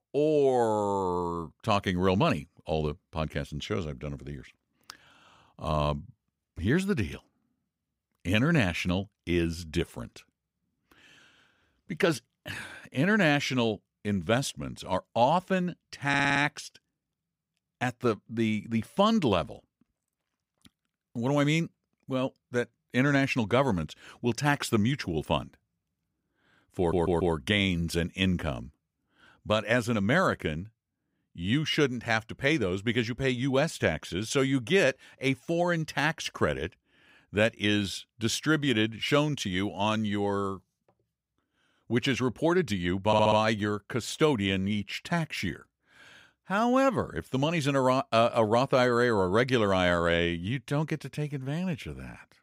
Or talking real money, all the podcasts and shows I've done over the years. Um, here's the deal international is different because international investments are often taxed at the, the, the fund level. What do I mean? Well, that international governments will tax the mutual fund for gains and income. But as an American, you shouldn't have to pay those because you pay U.S. taxes. So you get a foreign tax credit that is distributed, shown to you on your, which is reported to you by your custodian each tax year. However, if the money's in a, a Roth IRA or a regular IRA, you don't get to take advantage of that.